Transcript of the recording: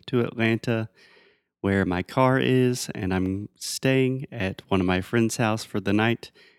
to Atlanta, where my car is. And I'm staying at one of my friends' house for the night.